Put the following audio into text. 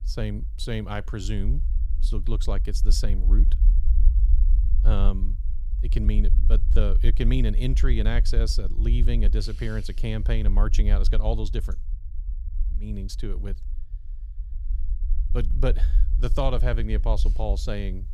Same same, I presume. So it looks like it's the same route. Um, it can mean it but the it can mean an entry, an access, a leaving, a disappearance, a campaign, a marching out. It's got all those different meanings to it with but but the thought of having the apostle Paul saying